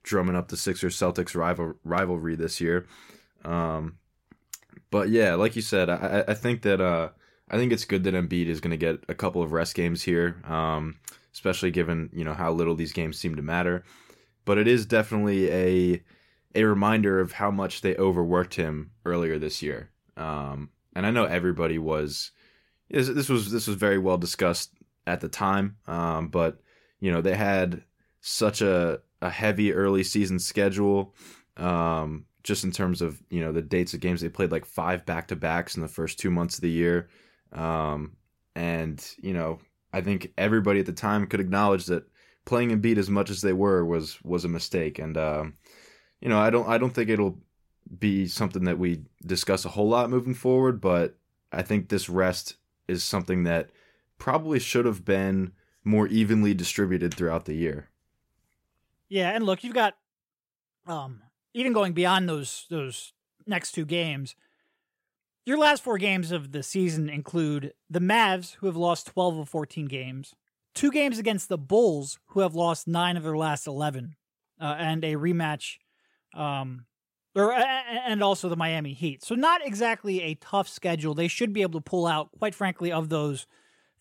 drumming up the Sixers Celtics rival- rivalry this year. Um, but yeah, like you said, I, I think that uh, I think it's good that Embiid is going to get a couple of rest games here, um, especially given you know how little these games seem to matter. But it is definitely a a reminder of how much they overworked him earlier this year, um, and I know everybody was this was this was very well discussed at the time. Um, but you know they had such a, a heavy early season schedule, um, just in terms of you know the dates of games they played like five back to backs in the first two months of the year, um, and you know I think everybody at the time could acknowledge that. Playing and beat as much as they were was was a mistake, and uh, you know I don't I don't think it'll be something that we discuss a whole lot moving forward. But I think this rest is something that probably should have been more evenly distributed throughout the year. Yeah, and look, you've got um, even going beyond those those next two games. Your last four games of the season include the Mavs, who have lost twelve of fourteen games. Two games against the Bulls, who have lost nine of their last 11, uh, and a rematch, um, or and also the Miami Heat. So, not exactly a tough schedule. They should be able to pull out, quite frankly, of those